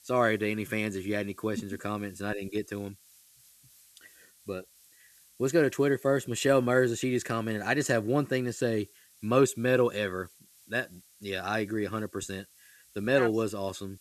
sorry to any fans if you had any questions or comments and I didn't get to them. But let's go to Twitter first. Michelle Mirza, she just commented. I just have one thing to say. Most metal ever. That. Yeah, I agree 100%. The medal was awesome.